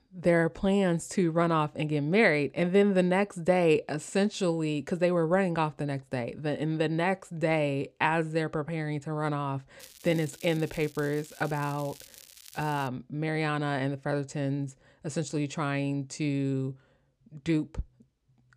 their plans to run off and get married, and then the next day, essentially, because they were running off the next day. Then, the next day, as they're preparing to run off, then it's in the papers about um, Mariana and the Feathertons essentially trying to dupe